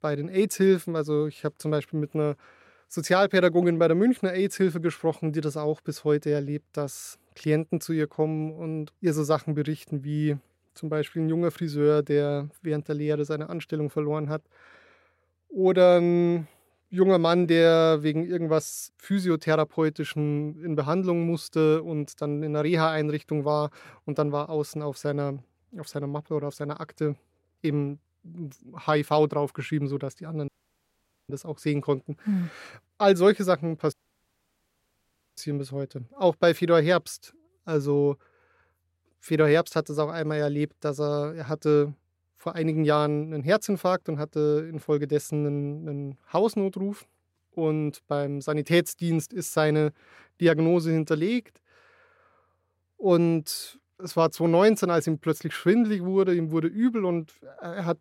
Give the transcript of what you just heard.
bei den AIDS-Hilfen. Also ich habe zum Beispiel mit einer Sozialpädagogin bei der Münchner AIDS-Hilfe gesprochen, die das auch bis heute erlebt, dass Klienten zu ihr kommen und ihr so Sachen berichten wie zum Beispiel ein junger Friseur, der während der Lehre seine Anstellung verloren hat, oder ein junger Mann, der wegen irgendwas physiotherapeutischen in Behandlung musste und dann in einer Reha-Einrichtung war und dann war außen auf seiner, auf seiner Mappe oder auf seiner Akte eben HIV draufgeschrieben, so dass die anderen das auch sehen konnten. Mhm. All solche Sachen passieren bis heute. Auch bei Fedor Herbst. Also Fedor Herbst hat es auch einmal erlebt, dass er, er hatte vor einigen Jahren einen Herzinfarkt und hatte infolgedessen einen, einen Hausnotruf und beim Sanitätsdienst ist seine Diagnose hinterlegt und es war 2019, als ihm plötzlich schwindlig wurde, ihm wurde übel und er hat